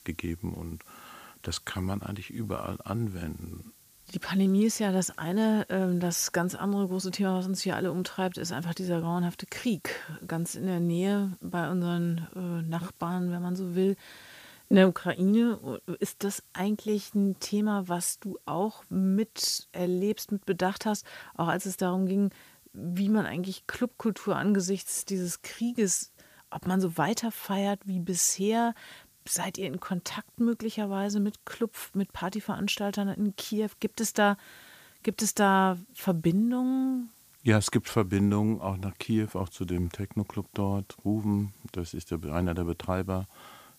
gegeben. Und das kann man eigentlich überall anwenden die Pandemie ist ja das eine das ganz andere große Thema was uns hier alle umtreibt ist einfach dieser grauenhafte Krieg ganz in der Nähe bei unseren Nachbarn wenn man so will in der Ukraine ist das eigentlich ein Thema was du auch miterlebst mit bedacht hast auch als es darum ging wie man eigentlich Clubkultur angesichts dieses Krieges ob man so weiter feiert wie bisher Seid ihr in Kontakt möglicherweise mit Club, mit Partyveranstaltern in Kiew? Gibt es, da, gibt es da Verbindungen? Ja, es gibt Verbindungen auch nach Kiew, auch zu dem Techno-Club dort. Rufen. das ist der, einer der Betreiber,